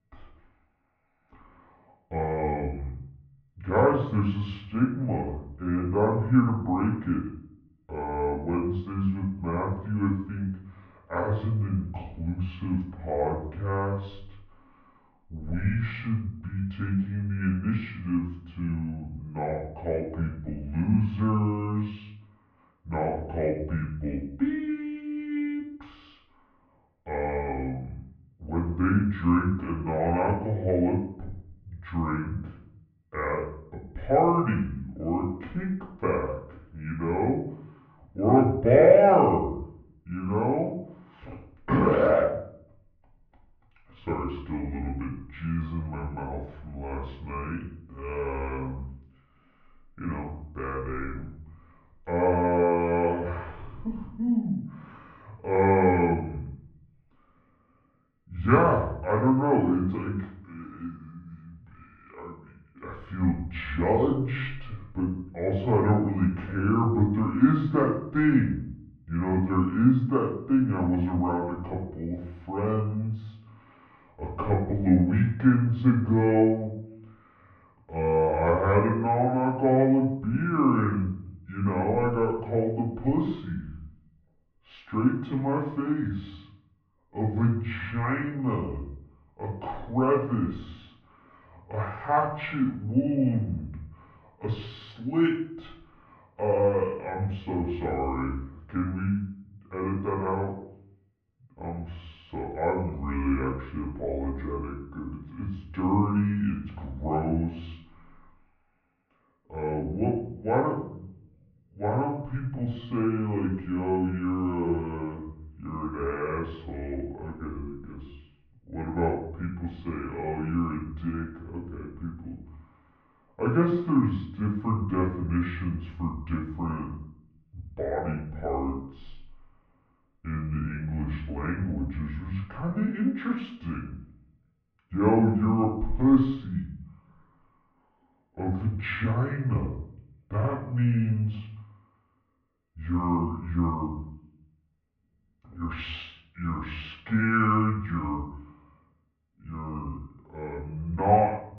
Um, guys, there's a stigma, and I'm here to break it. Uh, Wednesdays with Matthew, I think, as an inclusive podcast. We should be taking the initiative to not call people losers, not call people beeps, um, when they drink a non alcoholic p- drink at a party or a kickback, you know, or a bar, you know. Sorry, still a little bit jizz in my mouth from last night. Um, you know, bad aim. Uh, um, yeah, I don't know. It's like I feel judged, but also I don't really care. But there is that thing, you know, there is that thing. I was around a couple of friends a couple of weekends ago. Uh, I had a non alcoholic beer and, you know, I got called a pussy straight to my face a vagina, a crevice, a hatchet wound, a slit. Uh, I'm so sorry. Can we edit that out? I'm so I'm really actually apologetic. It's, it's dirty, it's gross. Uh what why don't why don't people say like yo you're a you're an asshole? Okay, I guess. What about people say oh you're a dick? Okay, people. I guess there's different definitions for different body parts in the English languages, which is kind of interesting. Yo, you're a pussy. A vagina. That means you're you're you're, you're scared. You're, you're um, not